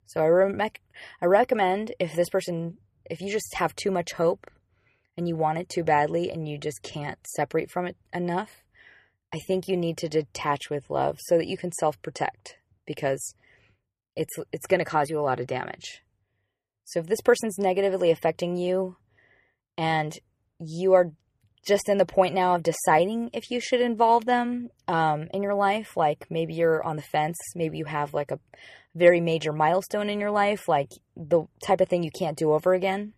So I, re- I recommend if this person. If you just have too much hope and you want it too badly and you just can't separate from it enough, I think you need to detach with love so that you can self-protect because it's it's going to cause you a lot of damage. So if this person's negatively affecting you and you are just in the point now of deciding if you should involve them um, in your life. Like maybe you're on the fence. Maybe you have like a very major milestone in your life, like the type of thing you can't do over again.